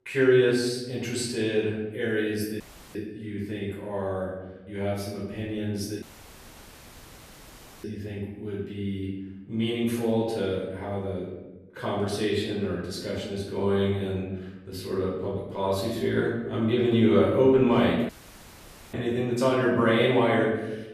curious interested areas that you think are you have some opinions that you think would be meaningful to how the conversation or discussion is going and the sort of public policy sphere. I'm giving you an open mic. Anything that's on your brain while you're